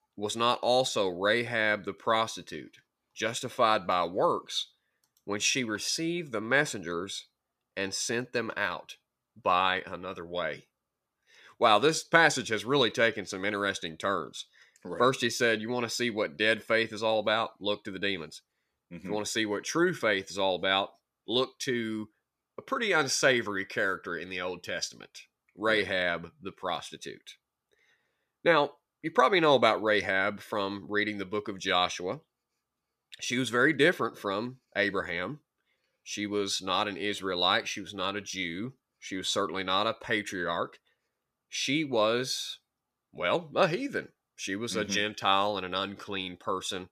was not also Rahab the prostitute justified by works when she received the messengers and sent them out by another way. Wow, this passage has really taken some interesting turns. Right. First, he said, You want to see what dead faith is all about? Look to the demons. If you want to see what true faith is all about, look to a pretty unsavory character in the Old Testament, Rahab the prostitute. Now, you probably know about Rahab from reading the book of Joshua. She was very different from Abraham. She was not an Israelite. She was not a Jew. She was certainly not a patriarch. She was, well, a heathen, she was a mm-hmm. Gentile and an unclean person